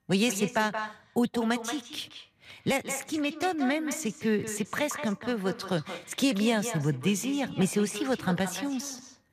voyez, c'est pas automatique. Là, ce qui m'étonne même, c'est que c'est presque un peu votre. Ce qui est bien, c'est votre désir, mais c'est aussi votre impatience.